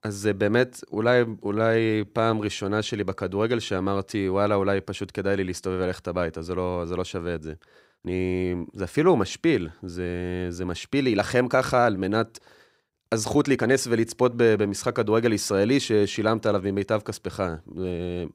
אז זה באמת, אולי, אולי פעם ראשונה שלי בכדורגל שאמרתי, וואלה, אולי פשוט כדאי לי להסתובב וללכת הביתה, זה לא, זה לא שווה את זה. אני, זה אפילו משפיל, זה, זה משפיל להילחם ככה על מנת הזכות להיכנס ולצפות במשחק כדורגל ישראלי, ששילמת עליו ממיטב כספך. זה...